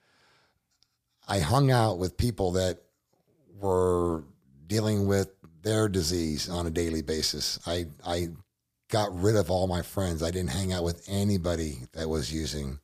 I hung out with people that, were dealing with their disease on a daily basis i i got rid of all my friends i didn't hang out with anybody that was using